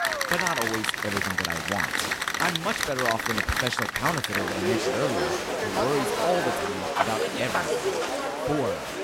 but not always everything that I want. I'm much better off than the professional counterfeiter that I mentioned earlier, who worries all the time about everything. 4.